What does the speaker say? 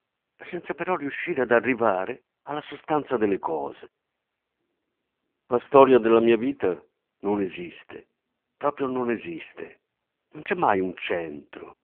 senza però riuscire ad arrivare alla sostanza delle cose. La storia della mia vita non esiste, proprio non esiste. Non c'è mai un centro,